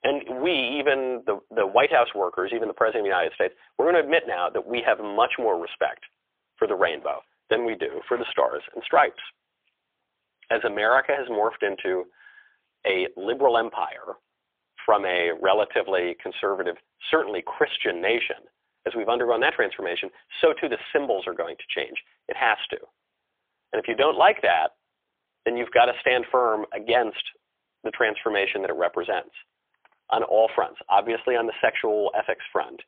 And we, even the, the White House workers, even the President of the United States, we're going to admit now that we have much more respect for the rainbow than we do for the stars and stripes. As America has morphed into a liberal empire from a relatively conservative certainly christian nation as we've undergone that transformation so too the symbols are going to change it has to and if you don't like that then you've got to stand firm against the transformation that it represents on all fronts obviously on the sexual ethics front